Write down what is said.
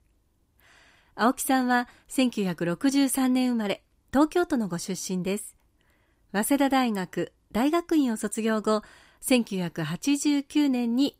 青木さんは1963年生まれ東京都のご出身です早稲田大学大学院を卒業後1989年に